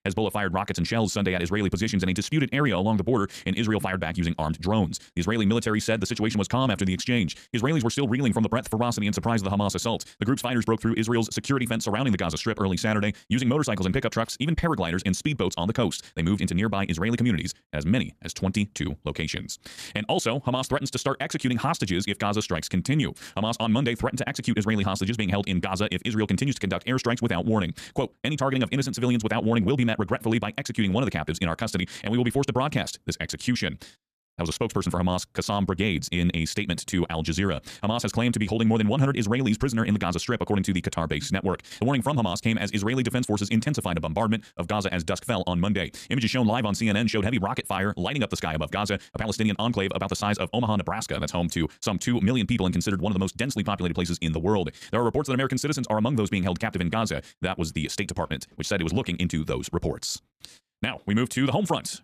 Hezbollah fired rockets and shells Sunday at Israeli positions in a disputed area along the border, and Israel fired back using armed drones. The Israeli military said the situation was calm after the exchange. Israelis were still reeling from the breadth for. And surprise of the Hamas assault. The group's fighters broke through Israel's security fence surrounding the Gaza Strip early Saturday using motorcycles and pickup trucks, even paragliders and speedboats on the coast. They moved into nearby Israeli communities as many as 22 locations and also hamas threatens to start executing hostages if gaza strikes continue hamas on monday threatened to execute israeli hostages being held in gaza if israel continues to conduct airstrikes without warning quote any targeting of innocent civilians without warning will be met regretfully by executing one of the captives in our custody and we will be forced to broadcast this execution that was a spokesperson for Hamas Qassam Brigades in a statement to Al Jazeera. Hamas has claimed to be holding more than 100 Israelis prisoner in the Gaza Strip, according to the Qatar based network. The warning from Hamas came as Israeli defense forces intensified a bombardment of Gaza as dusk fell on Monday. Images shown live on CNN showed heavy rocket fire lighting up the sky above Gaza, a Palestinian enclave about the size of Omaha, Nebraska, that's home to some two. Million people and considered one of the most densely populated places in the world. There are reports that American citizens are among those being held captive in Gaza. That was the State Department, which said it was looking into those reports. Now we move to the home front.